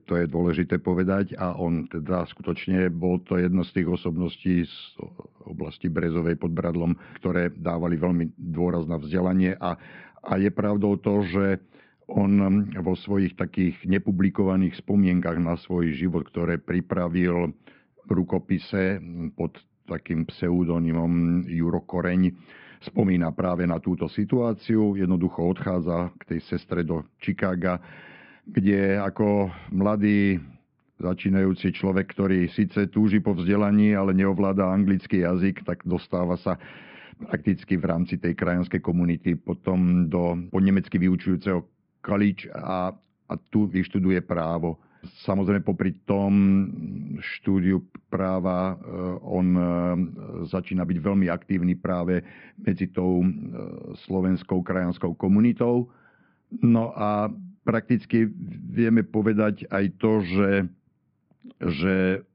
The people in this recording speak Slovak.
to je dôležité povedať. A on teda skutočne bol to jedna z tých osobností z oblasti Brezovej pod Bradlom, ktoré dávali veľmi dôraz na vzdelanie. A, a je pravdou to, že on vo svojich takých nepublikovaných spomienkach na svoj život, ktoré pripravil v rukopise pod takým pseudonymom Juro Koreň, spomína práve na túto situáciu, jednoducho odchádza k tej sestre do Chicaga, kde ako mladý začínajúci človek, ktorý síce túži po vzdelaní, ale neovláda anglický jazyk, tak dostáva sa prakticky v rámci tej krajanskej komunity potom do podnemecky vyučujúceho Kalič a tu vyštuduje právo. Samozrejme, popri tom štúdiu práva, on začína byť veľmi aktívny práve medzi tou slovenskou krajanskou komunitou. No a prakticky vieme povedať aj to, že, že